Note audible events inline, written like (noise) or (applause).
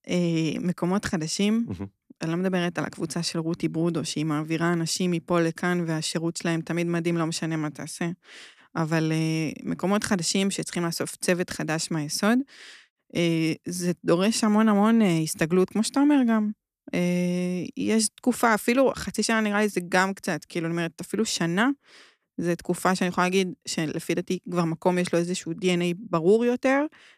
אה, מקומות חדשים, (laughs) אני לא מדברת על הקבוצה של רותי ברודו, שהיא מעבירה אנשים מפה לכאן, והשירות שלהם תמיד מדהים, לא משנה מה תעשה, אבל אה, מקומות חדשים שצריכים לאסוף צוות חדש מהיסוד, אה, זה דורש המון המון אה, הסתגלות, כמו שאתה אומר גם. אה, יש תקופה, אפילו חצי שנה נראה לי זה גם קצת, כאילו, אני אומרת, אפילו שנה, זו תקופה שאני יכולה להגיד שלפי דעתי כבר מקום יש לו איזשהו די.אן.אי ברור יותר,